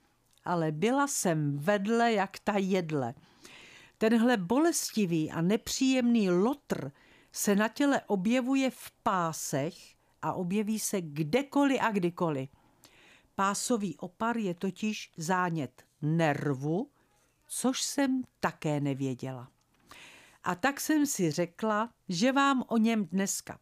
Ale byla jsem vedle jak ta jedle. Tenhle bolestivý a nepříjemný lotr se na těle objevuje v pásech a objeví se kdekoliv a kdykoliv. Pásový opar je totiž zánět nervu, což jsem také nevěděla. A tak jsem si řekla, že vám o něm dneska